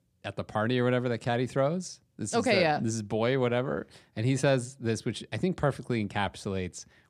at the party or whatever that Caddy throws. This, okay, is the, yeah. this is boy, whatever. And he says this, which I think perfectly encapsulates